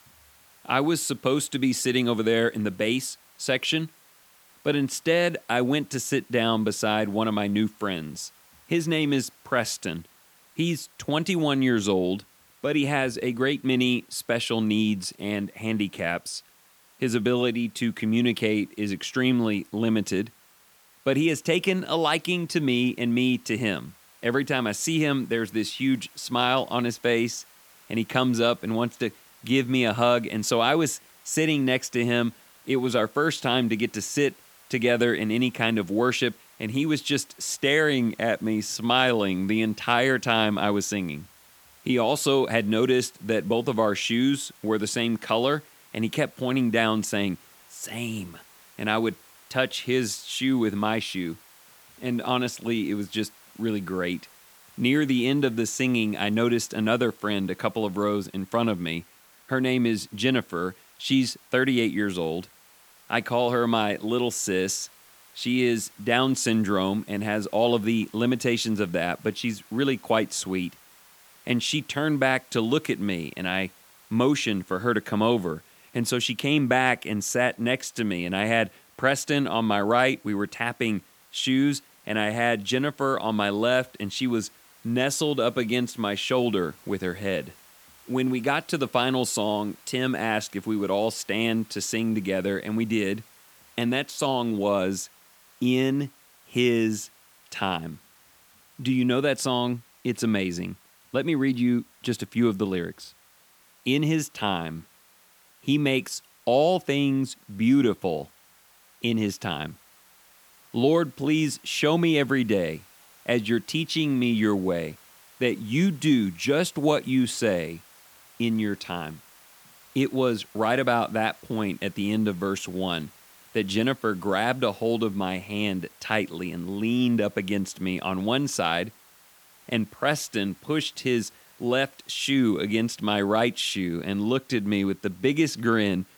I was supposed to be sitting over there in the base section, but instead I went to sit down beside one of my new friends. His name is Preston. He's 21 years old, but he has a great many special needs and handicaps. His ability to communicate is extremely limited, but he has taken a liking to me and me to him. Every time I see him, there's this huge smile on his face, and he comes up and wants to. Give me a hug. And so I was sitting next to him. It was our first time to get to sit together in any kind of worship. And he was just staring at me, smiling the entire time I was singing. He also had noticed that both of our shoes were the same color. And he kept pointing down, saying, same. And I would touch his shoe with my shoe. And honestly, it was just really great. Near the end of the singing, I noticed another friend a couple of rows in front of me. Her name is Jennifer. She's 38 years old. I call her my little sis. She is Down syndrome and has all of the limitations of that, but she's really quite sweet. And she turned back to look at me, and I motioned for her to come over. And so she came back and sat next to me. And I had Preston on my right. We were tapping shoes. And I had Jennifer on my left, and she was nestled up against my shoulder with her head. When we got to the final song, Tim asked if we would all stand to sing together, and we did. And that song was In His Time. Do you know that song? It's amazing. Let me read you just a few of the lyrics. In His Time, He makes all things beautiful in His Time. Lord, please show me every day, as you're teaching me your way, that you do just what you say. In your time. It was right about that point at the end of verse one that Jennifer grabbed a hold of my hand tightly and leaned up against me on one side, and Preston pushed his left shoe against my right shoe and looked at me with the biggest grin